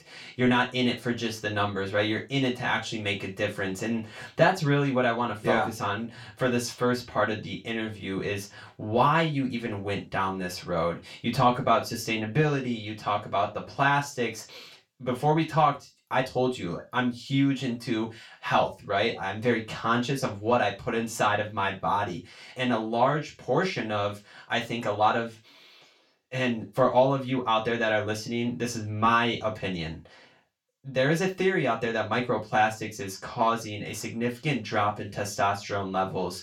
You're not in it for just the numbers, right? You're in it to actually make a difference. And that's really what I want to focus yeah. on for this first part of the interview is why you even went down this road. You talk about sustainability, you talk about the plastics before we talked, I told you I'm huge into health, right? I'm very conscious of what I put inside of my body. And a large portion of, I think, a lot of, and for all of you out there that are listening, this is my opinion. There is a theory out there that microplastics is causing a significant drop in testosterone levels